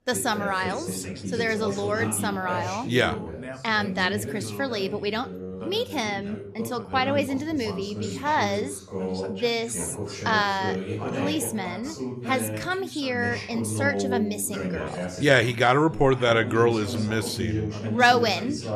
the Summer Isles. So there is a Lord Summer Isle. Yeah. And that is Christopher Lee, but we don't. Meet him until quite a ways into the movie because this uh, policeman has come here in search of a missing girl. Yeah, he got a report that a girl is missing. Rowan.